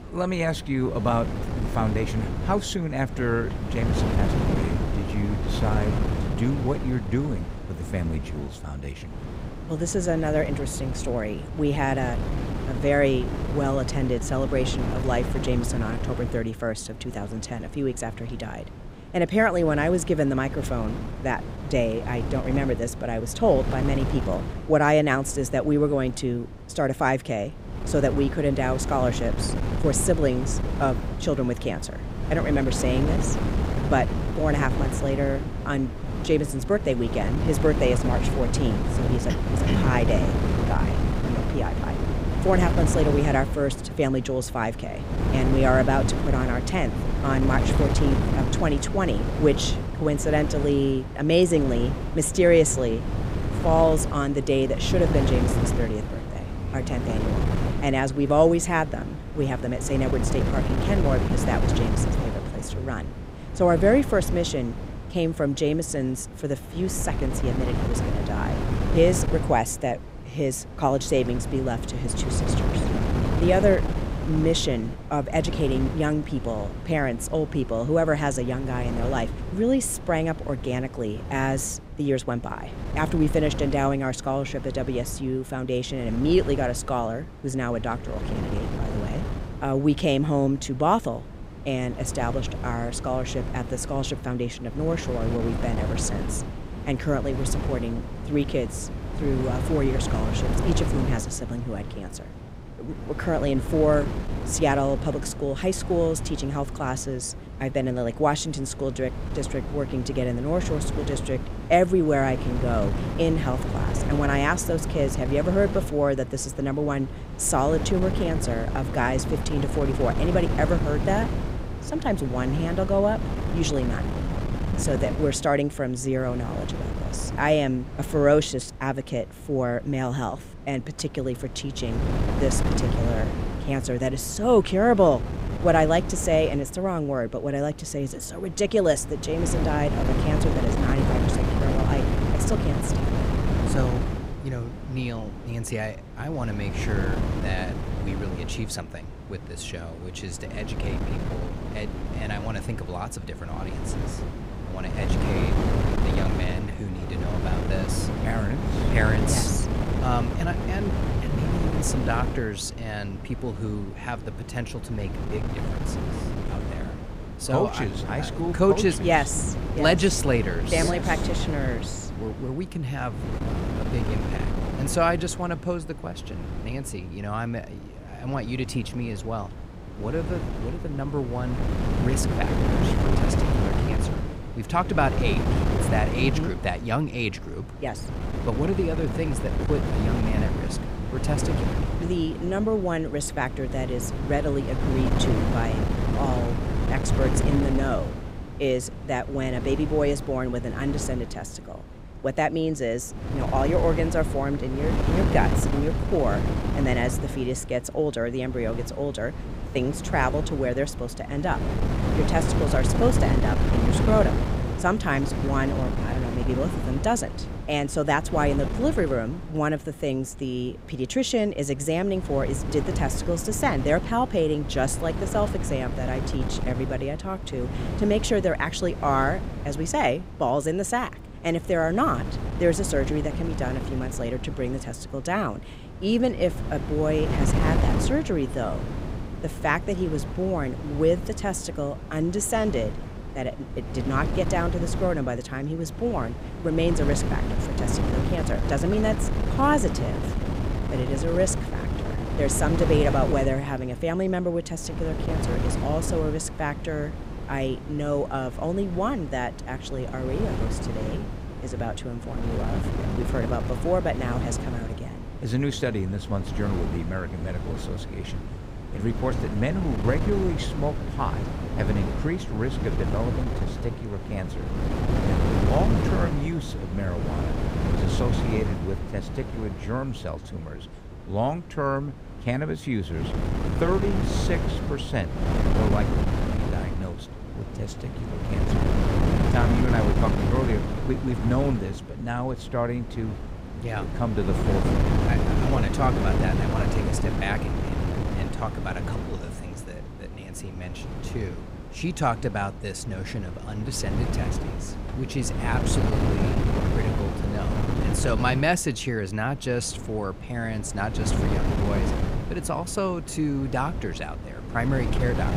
let me ask you about the foundation. how soon after jameson passed away did you decide to do what you're doing with the family jewels foundation? well, this is another interesting story. we had a, a very well-attended celebration of life for jameson on october 31st of 2010, a few weeks after he died. and apparently when i was given the microphone that day, i don't remember this, but i was told by many people, what i announced is that we were going to start a 5k so that we could endow scholarships siblings of children with cancer i don't remember saying this but four and a half months later on jameson's birthday weekend his birthday is march 14th so he's a he's a pi day guy you know pi pi four and a half months later we had our first family jewels 5k and we are about to put on our 10th on march 14th of 2020 which coincidentally amazingly mysteriously Falls on the day that should have been Jameson's 30th birthday, mm-hmm. our 10th annual. And as we've always had them, we have them at St. Edward State Park in Kenmore because that was Jameson's favorite place to mm-hmm. run. So our very first mission came from Jameson's, for the few seconds he admitted he was going to die, his request that his college savings be left to his two sisters. The other mission of educating young people, parents, old people, whoever has a young guy in their life really sprang up organically as the years went by. After we finished endowing our scholarship at WSU Foundation and immediately got a scholar, who's now a doctoral candidate, by the way, uh, we came home to Bothell and established our scholarship at the Scholarship Foundation of North Shore, where we've been ever since. And currently we're supporting three kids through uh, four year scholarships, each of whom has a sibling who had cancer. We're currently in four seattle public school high schools teaching health classes i've been in the like washington school district working to get in the north shore school district everywhere i can go in health class and when i ask those kids have you ever heard before that this is the number one solid tumor cancer of guys 15 to 44 anybody ever heard that sometimes one hand'll go up usually none mm. so that we're starting from zero knowledge about this i am a ferocious advocate for male health and particularly for teaching this particular cancer that is so curable. What I like to say, and it's the wrong word, but what I like to say is it's so ridiculous that Jameson died of a cancer that is 95% curable. I, I still can't stand it. So, you know, Neil, Nancy, I, I want to make sure that we really achieve something with this show, which is to educate people. At, and I want to think of lots of different audiences. I want to educate the young men who need to know about this. Parents. Parents. Yes. Um, and, I, and, and maybe even some doctors and people who have the potential to make big differences yeah. out there. So coaches, I, high school I, coaches, coaches. Yes. yes, legislators, family yes. practitioners, where, where we can have uh, a big impact. And so I just want to pose the question, Nancy. You know, I'm. I want you to teach me as well. What are the What are the number one risk factors for testicular cancer? We've talked about age. It's that age mm-hmm. group, that young age group. Yes. But what are the other things that put a young man at risk? for testicular cancer. the number one risk factor that is readily agreed to by all experts in the know is that when a baby boy is born with an undescended testicle what that means is you know all your organs are formed in your in your guts in your core and then as the fetus gets older the embryo gets older things travel to where they're supposed to end up your testicles are supposed to end up in your scrotum sometimes one or i don't know maybe both of them doesn't and so that's why in the delivery room one of the things the pediatrician is examining for is did the testicles descend they're palpating just like the self-exam that i teach everybody i talk to to make sure there actually are as we say balls in the sack and if there are not there's a surgery that can be done a few months later to bring the testicle down even if a boy has had that surgery though the fact that he was born with the testicle undescended that it, it did not get down to the scrotum by the time he was born remains a risk factor for testicular cancer. It doesn't mean that's causative, but it is a risk factor. There's some debate about whether having a family member with testicular cancer is also a risk factor. I know of only one that actually our radio host today is mm-hmm. about to inform you of that we've heard about before, but now has come out again. As a new study in this month's Journal of the American Medical Association, it reports that men who regularly smoke pot have an increased risk of developing testicular cancer and that the long-term use of marijuana was associated with testicular germ cell tumors long-term cannabis users 36% more likely to be diagnosed with testicular cancer and tom you and i were talking earlier we, we've known this but now it's starting to yeah come to the forefront. I, I want to talk about that, and I want to take a step back and and and talk about a couple of the things that that Nancy mentioned too. She talked about this notion of undescended testes, which is absolutely critical to know. And so my message here is not just for parents, not just for young boys, but it's also to doctors out there, primary care